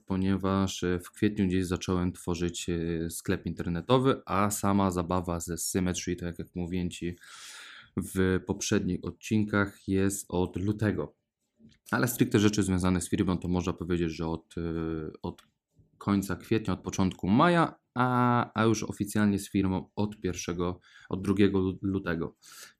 ponieważ w kwietniu gdzieś zacząłem tworzyć sklep internetowy, a sama zabawa ze Symmetry, tak jak mówię Ci w poprzednich odcinkach, jest od lutego. Ale stricte rzeczy związane z firmą to można powiedzieć, że od, od końca kwietnia, od początku maja, a, a już oficjalnie z firmą od 2 od lutego,